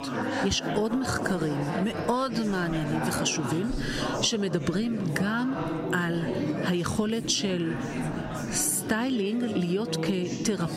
יש עוד מחקרים מאוד מעניינים וחשובים שמדברים גם על היכולת של... סטיילינג להיות